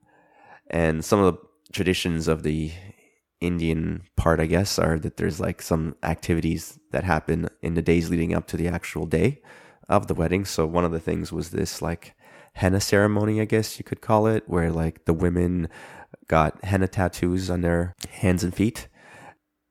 And some of the traditions of the, Indian part, I guess, are that there's like some activities that happen in the days leading up to the actual day of the wedding. So, one of the things was this like henna ceremony, I guess you could call it, where like the women got henna tattoos on their hands and feet.